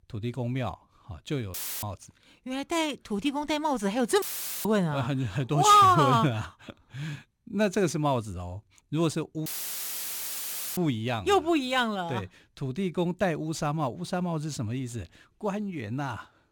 土地公庙，啊、就有帽子。原来戴土地公戴帽子还有这问啊！啊很多学问啊！那这个是帽子哦，如果是乌不一样了，又不一样了。对，土地公戴乌纱帽，乌纱帽是什么意思？官员呐、啊